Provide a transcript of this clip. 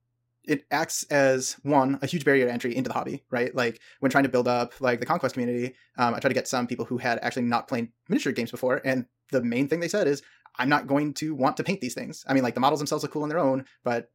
it acts as one, a huge barrier to entry into the hobby. Right. Like when trying to build up like the conquest community, um, I tried to get some people who had actually not played miniature games before. And the main thing they said is, I'm not going to want to paint these things. I mean, like the models themselves look cool on their own, but